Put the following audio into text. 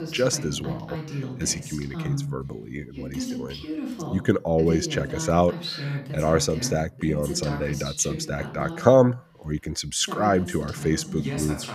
just as well as he communicates verbally in what he's doing. You can always check us out at our substack beyondsunday.substack.com or you can subscribe to our Facebook group